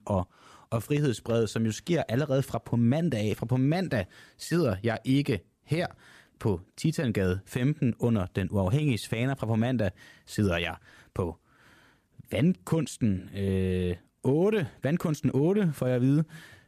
og, og som jo sker allerede fra på mandag af. Fra på mandag sidder jeg ikke her på Titangade 15 under den uafhængiges faner. Fra på mandag sidder jeg på vandkunsten, øh, 8. vandkunsten 8, for jeg at vide,